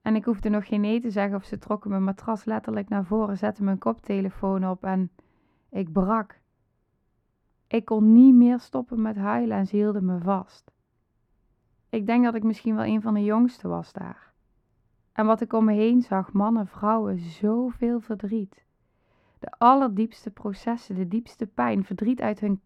En ik hoefde nog geen nee te zeggen of ze trokken mijn matras letterlijk naar voren, zette mijn koptelefoon op en ik brak. Ik kon niet meer stoppen met huilen en ze hielden me vast. Ik denk dat ik misschien wel een van de jongsten was daar. En wat ik om me heen zag, mannen, vrouwen, zoveel verdriet. De allerdiepste processen, de diepste pijn, verdriet uit hun